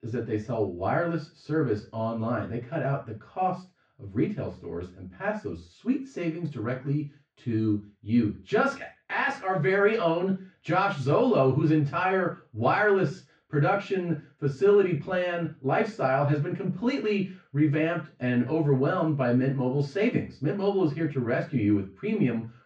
is that they sell wireless service online, they cut out the cost of retail stores and pass those sweet savings directly to you. Just ask our very own. Josh Zolo whose entire wireless production facility plan lifestyle has been completely revamped and overwhelmed by Mint Mobile's savings. Mint Mobile is here to rescue you with premium